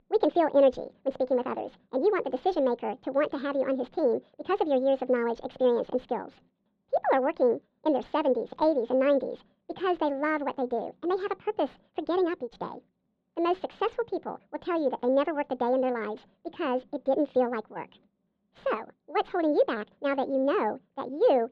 We can feel energy when speaking with others, and you want the decision maker to want to have you on his team because of your years of knowledge, experience, and skills. People are working in their 70s 80s and 90s because they love what they do and they have a purpose for getting up each day the most successful people will tell you that they never worked a day in their lives because it didn't feel like work so what's holding you back now that you know that you